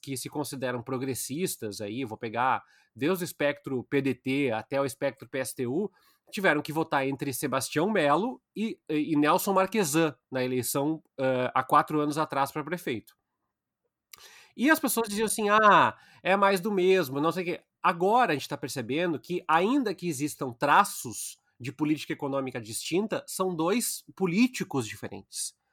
que se consideram progressistas, aí vou pegar, desde o espectro PDT até o espectro PSTU, tiveram que votar entre Sebastião Melo e, e Nelson Marquesan na eleição uh, há quatro anos atrás para prefeito. E as pessoas diziam assim: ah, é mais do mesmo, não sei o quê. Agora a gente está percebendo que, ainda que existam traços. De política econômica distinta, são dois políticos diferentes,